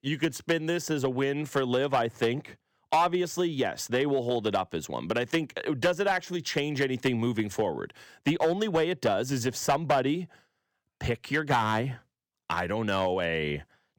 you could spin this as a win for Live, I think obviously yes they will hold it up as one but i think does it actually change anything moving forward the only way it does is if somebody pick your guy i don't know a